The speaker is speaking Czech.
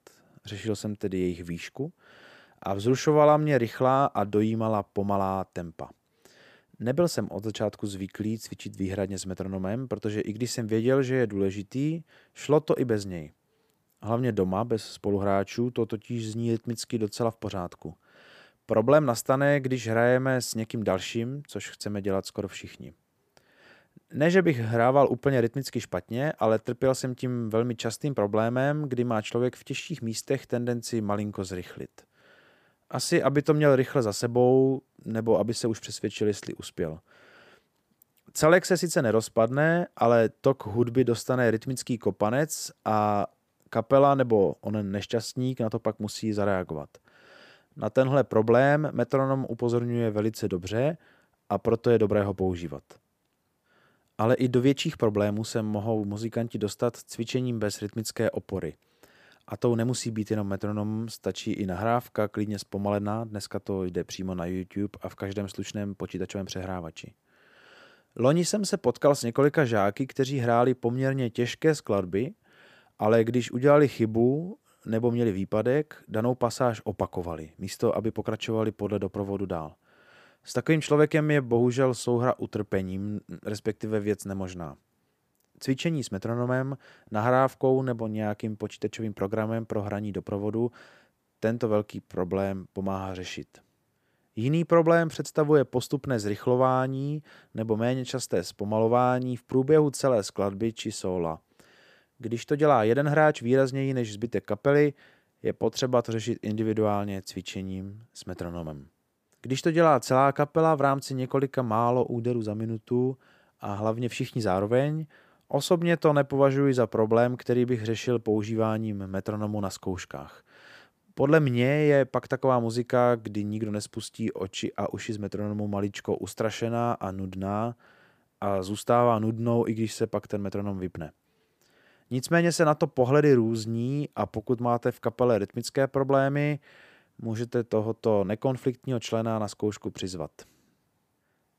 řešil jsem tedy jejich výšku. A vzrušovala mě rychlá a dojímala pomalá tempa. Nebyl jsem od začátku zvyklý cvičit výhradně s metronomem, protože i když jsem věděl, že je důležitý, šlo to i bez něj. Hlavně doma, bez spoluhráčů, to totiž zní rytmicky docela v pořádku. Problém nastane, když hrajeme s někým dalším, což chceme dělat skoro všichni. Ne, že bych hrával úplně rytmicky špatně, ale trpěl jsem tím velmi častým problémem, kdy má člověk v těžších místech tendenci malinko zrychlit. Asi, aby to měl rychle za sebou, nebo aby se už přesvědčili, jestli uspěl. Celek se sice nerozpadne, ale tok hudby dostane rytmický kopanec a kapela nebo onen nešťastník na to pak musí zareagovat. Na tenhle problém metronom upozorňuje velice dobře, a proto je dobré ho používat. Ale i do větších problémů se mohou muzikanti dostat cvičením bez rytmické opory a to nemusí být jenom metronom, stačí i nahrávka, klidně zpomalená, dneska to jde přímo na YouTube a v každém slušném počítačovém přehrávači. Loni jsem se potkal s několika žáky, kteří hráli poměrně těžké skladby, ale když udělali chybu nebo měli výpadek, danou pasáž opakovali, místo aby pokračovali podle doprovodu dál. S takovým člověkem je bohužel souhra utrpením, respektive věc nemožná. Cvičení s metronomem, nahrávkou nebo nějakým počítačovým programem pro hraní doprovodu tento velký problém pomáhá řešit. Jiný problém představuje postupné zrychlování nebo méně časté zpomalování v průběhu celé skladby či sóla. Když to dělá jeden hráč výrazněji než zbytek kapely, je potřeba to řešit individuálně cvičením s metronomem. Když to dělá celá kapela v rámci několika málo úderů za minutu a hlavně všichni zároveň, Osobně to nepovažuji za problém, který bych řešil používáním metronomu na zkouškách. Podle mě je pak taková muzika, kdy nikdo nespustí oči a uši z metronomu, maličko ustrašená a nudná a zůstává nudnou, i když se pak ten metronom vypne. Nicméně se na to pohledy různí a pokud máte v kapele rytmické problémy, můžete tohoto nekonfliktního člena na zkoušku přizvat.